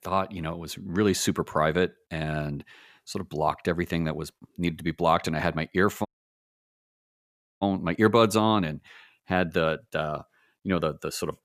thought you know it was really super private, and sort of blocked everything that was needed to be blocked. And I had my earphone, my earbuds on, and had the the. You know the the sort of